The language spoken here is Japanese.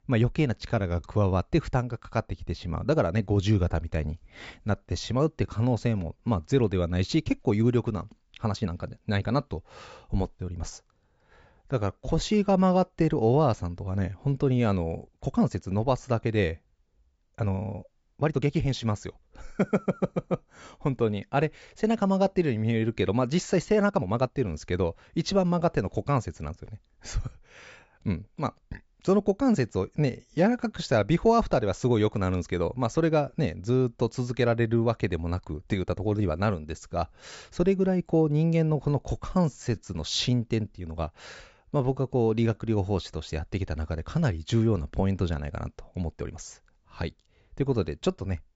まあ余計な力が加わって負担がかかってきてしまう。だからね、五十型みたいになってしまうって可能性も、まあゼロではないし、結構有力なん。話なななんかかじゃないかなと思っております。だから腰が曲がっているおばあさんとかね、本当にあの、股関節伸ばすだけで、あのー、割と激変しますよ。本当に。あれ、背中曲がってるように見えるけど、まあ実際背中も曲がってるんですけど、一番曲がっての股関節なんですよね。うん、まあ、その股関節をね、柔らかくしたらビフォーアフターではすごい良くなるんですけど、まあそれがね、ずっと続けられるわけでもなくって言ったところにはなるんですが、それぐらいこう人間のこの股関節の進展っていうのが、まあ僕はこう理学療法士としてやってきた中でかなり重要なポイントじゃないかなと思っております。はい。ということでちょっとね